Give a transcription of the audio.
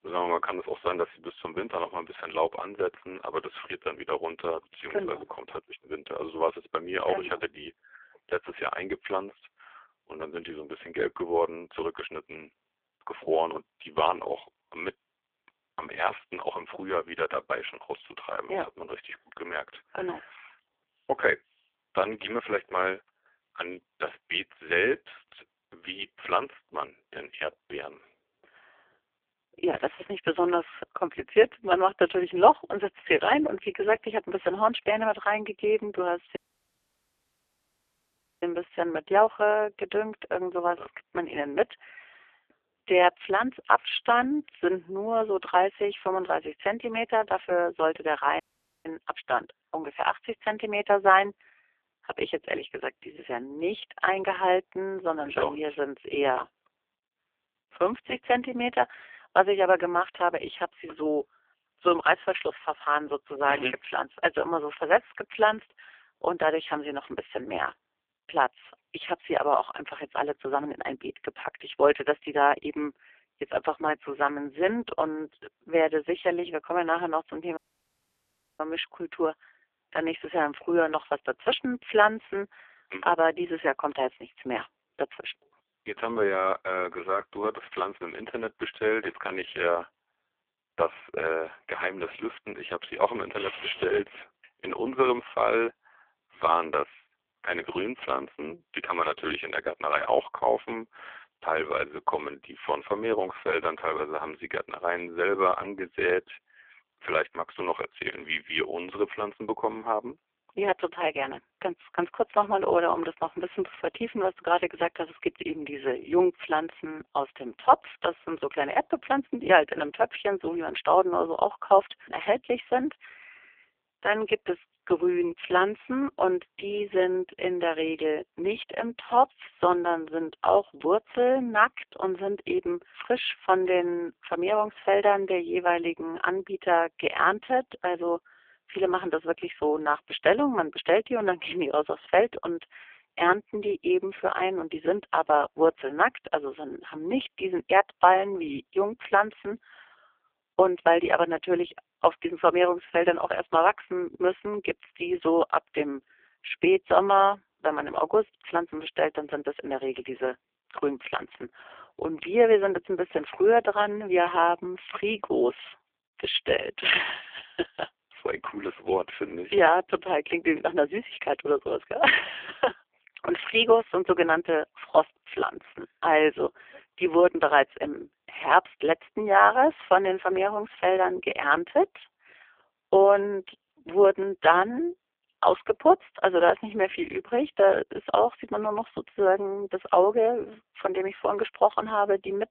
sagen wir mal, kann das auch sein, dass sie bis zum Winter noch mal ein bisschen Laub ansetzen, aber das friert dann wieder runter, beziehungsweise genau. kommt halt durch den Winter. Also, so war es jetzt bei mir auch. Genau. Ich hatte die letztes Jahr eingepflanzt und dann sind die so ein bisschen gelb geworden, zurückgeschnitten, gefroren und die waren auch mit am ersten, auch im Frühjahr, wieder dabei, schon auszutreiben. Ja. Das hat man richtig gut gemerkt. Genau. Okay, dann gehen wir vielleicht mal an das Beet selbst. Wie pflanzt man denn Erdbeeren? Ja, das ist nicht besonders kompliziert. Man macht natürlich ein Loch und setzt sie rein. Und wie gesagt, ich habe ein bisschen Hornspäne mit reingegeben. Du hast sie ein bisschen mit Jauche gedüngt. Irgend sowas gibt man ihnen mit. Der Pflanzabstand sind nur so 30, 35 Zentimeter. Dafür sollte der Reihenabstand ungefähr 80 Zentimeter sein. Habe ich jetzt ehrlich gesagt dieses Jahr nicht eingehalten, sondern ich bei mir sind es eher 50 Zentimeter. Was ich aber gemacht habe, ich habe sie so. So im Reißverschlussverfahren sozusagen mhm. gepflanzt. Also immer so versetzt gepflanzt. Und dadurch haben sie noch ein bisschen mehr Platz. Ich habe sie aber auch einfach jetzt alle zusammen in ein Beet gepackt. Ich wollte, dass die da eben jetzt einfach mal zusammen sind und werde sicherlich, wir kommen ja nachher noch zum Thema Mischkultur, dann nächstes Jahr im Frühjahr noch was dazwischen pflanzen. Mhm. Aber dieses Jahr kommt da jetzt nichts mehr dazwischen. Jetzt haben wir ja äh, gesagt, du hattest Pflanzen im Internet bestellt. Jetzt kann ich ja. Das äh, Geheimnis lüften. Ich habe sie auch im Internet bestellt. In unserem Fall waren das keine Grünpflanzen. Die kann man natürlich in der Gärtnerei auch kaufen. Teilweise kommen die von Vermehrungsfeldern, teilweise haben sie Gärtnereien selber angesät. Vielleicht magst du noch erzählen, wie wir unsere Pflanzen bekommen haben. Ja, total gerne. Ganz, ganz kurz nochmal, oder um das noch ein bisschen zu vertiefen, was du gerade gesagt hast. Es gibt eben diese Jungpflanzen aus dem Topf. Das sind so kleine Erdbepflanzen die halt in einem Töpfchen, so wie man Stauden oder so auch kauft, erhältlich sind. Dann gibt es Grünpflanzen und die sind in der Regel nicht im Topf, sondern sind auch wurzelnackt und sind eben frisch von den Vermehrungsfeldern der jeweiligen Anbieter geerntet. Also Viele machen das wirklich so nach Bestellung. Man bestellt die und dann gehen die raus aufs Feld und ernten die eben für einen. Und die sind aber wurzelnackt, also sind, haben nicht diesen Erdballen wie Jungpflanzen. Und weil die aber natürlich auf diesen Vermehrungsfeldern auch erstmal wachsen müssen, gibt es die so ab dem Spätsommer, wenn man im August Pflanzen bestellt, dann sind das in der Regel diese Grünpflanzen. Und wir, wir sind jetzt ein bisschen früher dran, wir haben Frigos bestellt. Das war ein cooles Wort, finde ich. Ja, total. Klingt nach einer Süßigkeit oder sowas. Und Frigos sind sogenannte Frostpflanzen. Also, die wurden bereits im Herbst letzten Jahres von den Vermehrungsfeldern geerntet und wurden dann ausgeputzt. Also, da ist nicht mehr viel übrig. Da ist auch, sieht man nur noch sozusagen das Auge, von dem ich vorhin gesprochen habe, die